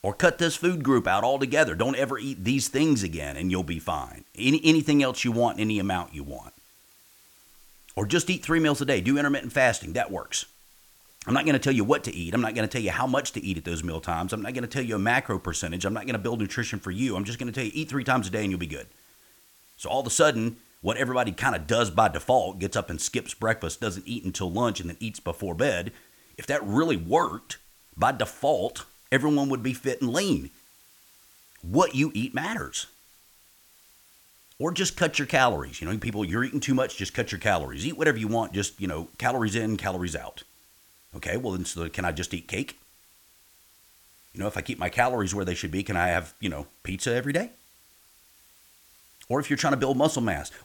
or cut this food group out altogether don't ever eat these things again and you'll be fine any anything else you want any amount you want or just eat three meals a day, do intermittent fasting. That works. I'm not going to tell you what to eat. I'm not going to tell you how much to eat at those meal times. I'm not going to tell you a macro percentage. I'm not going to build nutrition for you. I'm just going to tell you eat three times a day and you'll be good. So all of a sudden, what everybody kind of does by default gets up and skips breakfast, doesn't eat until lunch, and then eats before bed. If that really worked, by default, everyone would be fit and lean. What you eat matters or just cut your calories you know people you're eating too much just cut your calories eat whatever you want just you know calories in calories out okay well then so can i just eat cake you know if i keep my calories where they should be can i have you know pizza every day or if you're trying to build muscle mass